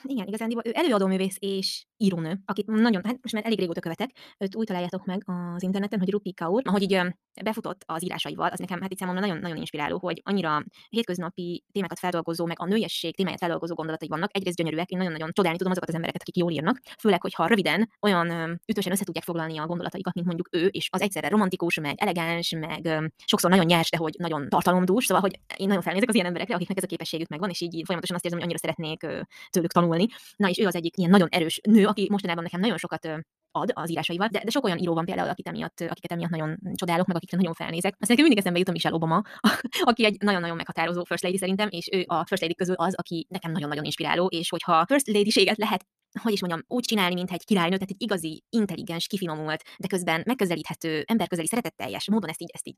igen, igazán, ő előadó és írónő, akit nagyon, hát most már elég régóta követek, őt új találjátok meg az interneten, hogy Rupi Kaur, ahogy így befutott az írásaival, az nekem, hát így számomra nagyon, nagyon inspiráló, hogy annyira hétköznapi témákat feldolgozó, meg a nőiesség témáját feldolgozó gondolatai vannak, egyrészt gyönyörűek, én nagyon-nagyon csodálni tudom azokat az embereket, akik jól írnak, főleg, hogyha röviden, olyan ütősen összetudják foglalni a gondolataikat, mint mondjuk ő, és az egyszerre romantikus, meg elegáns, meg sokszor nagyon nyers, de hogy nagyon tartalomdús, szóval, hogy én nagyon felnézek az ilyen emberekre, akiknek ez a képességük megvan, és így folyamatosan azt érzem, hogy annyira szeretnék tőlük tanulni. Na, és ő az egyik ilyen nagyon erős nő, aki mostanában nekem nagyon sokat ad Az írásaival, de, de sok olyan író van például, akit emiatt, akiket emiatt nagyon csodálok, meg akikre nagyon felnézek. Aztán nekem mindig eszembe jut a Michelle Obama, aki egy nagyon-nagyon meghatározó First Lady szerintem, és ő a First Lady közül az, aki nekem nagyon-nagyon inspiráló. És hogyha First lady lehet, hogy is mondjam, úgy csinálni, mint egy királynő, tehát egy igazi, intelligens, kifinomult, de közben megközelíthető emberközeli szeretetteljes módon ezt így, ezt így